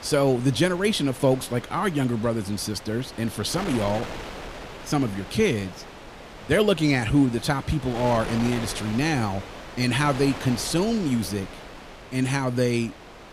So the generation of folks like our younger brothers and sisters and for some of y'all, some of your kids, they're looking at who the top people are in the industry now and how they consume music and how they